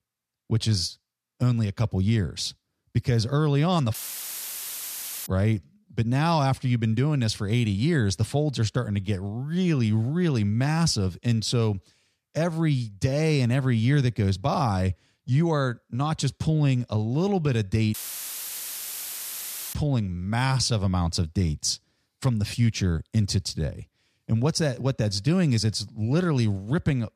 which is only a couple years, because early on the right? But now, after you've been doing this for 80 years, the folds are starting to get really, really massive. And so, every day and every year that goes by, you are not just pulling a little bit of date pulling massive amounts of dates from the future into today. And what's that, what that's doing is it's literally ripping